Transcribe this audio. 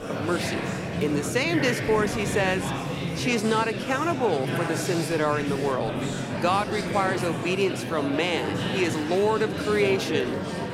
of mercy in the same discourse he says she is not accountable for the sins that are in the world god requires obedience from man he is lord of creation